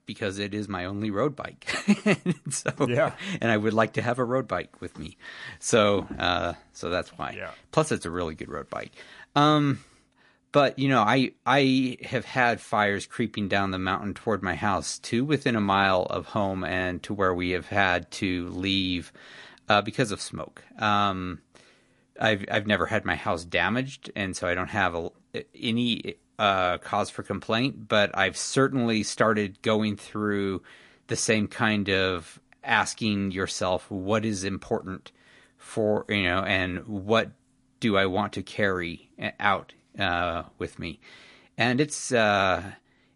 because it is my only road bike. and so yeah. and I would like to have a road bike with me. So uh, so that's why. Yeah. Plus it's a really good road bike. Um, but you know, I I have had fires creeping down the mountain toward my house to within a mile of home and to where we have had to leave uh, because of smoke. Um I've I've never had my house damaged and so I don't have a, any uh cause for complaint but I've certainly started going through the same kind of asking yourself what is important for you know and what do I want to carry out uh with me and it's uh